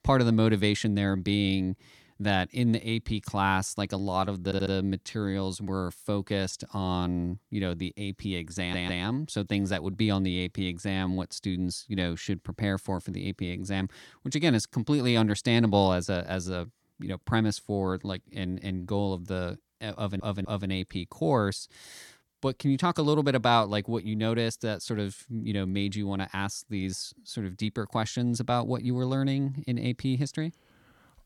part of the motivation there being. That in the AP class, like a lot of the materials were focused on, you know, the AP exam. So things that would be on the AP exam, what students, you know, should prepare for for the AP exam, which again is completely understandable as a as a you know premise for like and, and goal of the of an AP course. But can you talk a little bit about like what you noticed that sort of you know made you want to ask these sort of deeper questions about what you were learning in AP history?